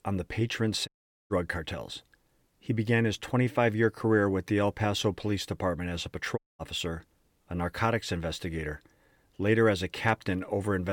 on the patron saints drug cartels. He began his 25 year career with the El Paso Police Department as a patrol officer, a narcotics investigator, later as a captain over